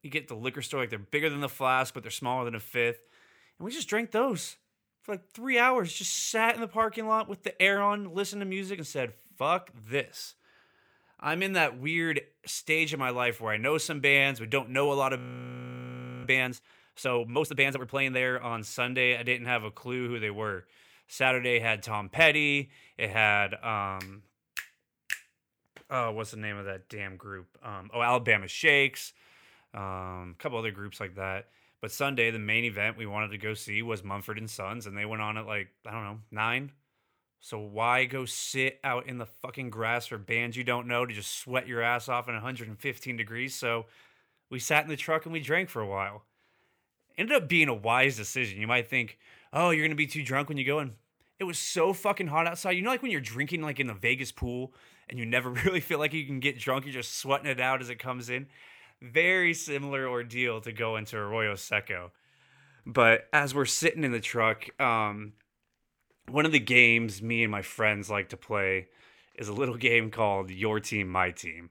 you get the liquor store like they're bigger than the flask, but they're smaller than a fifth. And we just drank those for like three hours. Just sat in the parking lot with the air on, listened to music, and said, "Fuck this." I'm in that weird stage of my life where I know some bands, we don't know a lot of bands. So most of the bands that were playing there on Sunday, I didn't have a clue who they were. Saturday had Tom Petty. It had. um... Oh, what's the name of that damn group? Um, oh, Alabama Shakes. Um, a couple other groups like that. But Sunday, the main event we wanted to go see was Mumford and Sons, and they went on at like I don't know nine. So why go sit out in the fucking grass for bands you don't know to just sweat your ass off in 115 degrees? So we sat in the truck and we drank for a while. It ended up being a wise decision. You might think, oh, you're gonna be too drunk when you go in. And- it was so fucking hot outside you know like when you're drinking like in the vegas pool and you never really feel like you can get drunk you're just sweating it out as it comes in very similar ordeal to go into arroyo seco but as we're sitting in the truck um, one of the games me and my friends like to play is a little game called your team my team